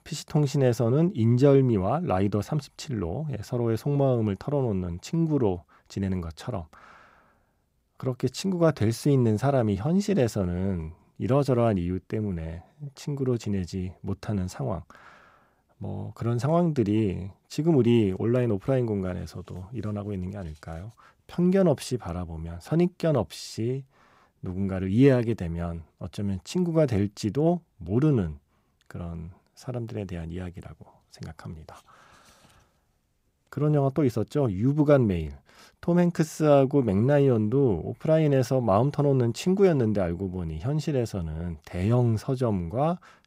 PC통신에서는 인절미와 라이더 37로 서로의 속마음을 털어놓는 친구로 지내는 것처럼 그렇게 친구가 될수 있는 사람이 현실에서는 이러저러한 이유 때문에 친구로 지내지 못하는 상황 뭐 그런 상황들이 지금 우리 온라인 오프라인 공간에서도 일어나고 있는 게 아닐까요 편견 없이 바라보면 선입견 없이 누군가를 이해하게 되면 어쩌면 친구가 될지도 모르는 그런 사람들에 대한 이야기라고 생각합니다. 그런 영화 또 있었죠. 유부간 메일. 톰 행크스하고 맥나이언도 오프라인에서 마음 터놓는 친구였는데 알고 보니 현실에서는 대형 서점과